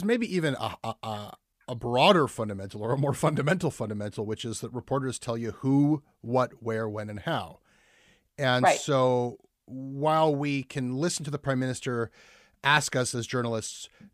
maybe even a, a, a a broader fundamental or a more fundamental fundamental which is that reporters tell you who what where when and how and right. so while we can listen to the prime minister ask us as journalists